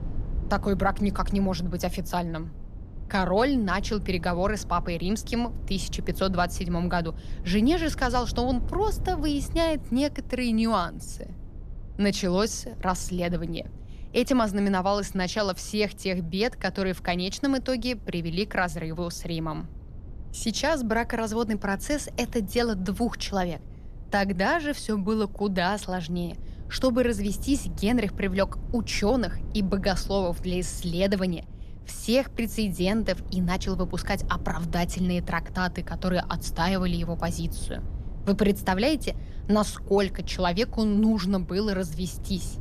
Такой брак никак не может быть официальным. Король начал переговоры с папой римским в 1527 году. Жене же сказал, что он просто выясняет некоторые нюансы. Началось расследование. Этим ознаменовалось начало всех тех бед, которые в конечном итоге привели к разрыву с Римом. Сейчас бракоразводный процесс ⁇ это дело двух человек. Тогда же все было куда сложнее. Чтобы развестись, Генрих привлек ученых и богословов для исследования всех прецедентов и начал выпускать оправдательные трактаты, которые отстаивали его позицию. Вы представляете, насколько человеку нужно было